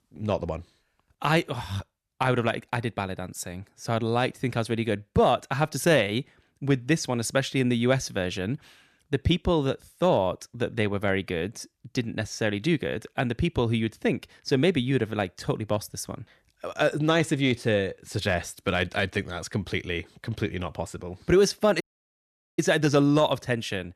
not the one. I... Oh. I would have liked, I did ballet dancing. So I'd like to think I was really good. But I have to say, with this one, especially in the US version, the people that thought that they were very good didn't necessarily do good. And the people who you'd think, so maybe you'd have like totally bossed this one. Uh, nice of you to suggest but i i think that's completely completely not possible but it was fun it's like there's a lot of tension